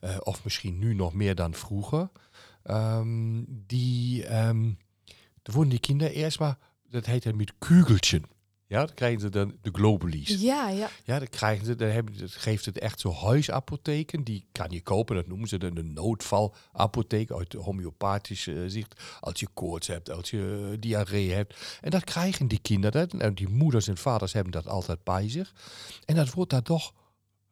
uh, oft vielleicht nu noch mehr als früher. Um, um, da wurden die Kinder erstmal, das heißt mit Kügelchen. Ja, dan krijgen ze dan, de Globalies. Ja, ja. Ja, dat, krijgen ze, dan hebben, dat geeft het echt zo'n huisapotheken. Die kan je kopen, dat noemen ze dan een noodvalapotheek. Uit de homeopathische zicht. Als je koorts hebt, als je diarree hebt. En dan krijgen die kinderen dat. die moeders en vaders hebben dat altijd bij zich. En dat wordt daar toch